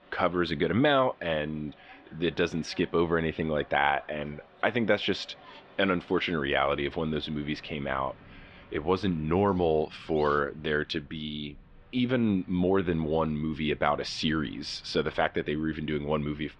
covers a good amount and it doesn't skip over anything like that. And I think that's just an unfortunate reality of when those movies came out. It wasn't normal for there to be even more than one movie about a series. So the fact that they were even doing one movie